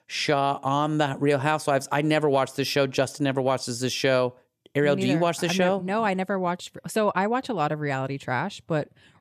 shaw on the real housewives i never watched this show justin never watches this show Ariel, do you watch the show? No, no, I never watched so I watch a lot of reality trash, but